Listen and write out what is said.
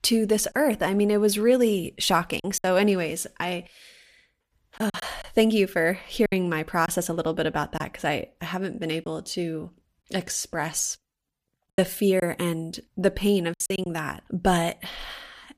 to this earth? I mean, it was really shocking. So, anyways, I uh, thank you for hearing my process a little bit about that because I haven't been able to express. The fear and the pain of seeing that. But